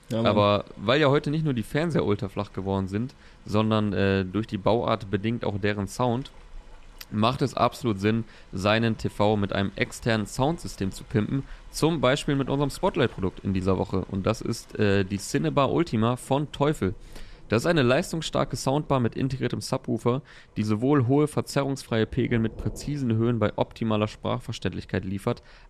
Ja, aber weil ja heute nicht nur die Fernseher ultraflach geworden sind, sondern äh, durch die Bauart bedingt auch deren Sound, macht es absolut Sinn, seinen TV mit einem externen Soundsystem zu pimpen, zum Beispiel mit unserem Spotlight-Produkt in dieser Woche. Und das ist äh, die Cinebar Ultima von Teufel. Das ist eine leistungsstarke Soundbar mit integriertem Subwoofer, die sowohl hohe verzerrungsfreie Pegel mit präzisen Höhen bei optimaler Sprachverständlichkeit liefert,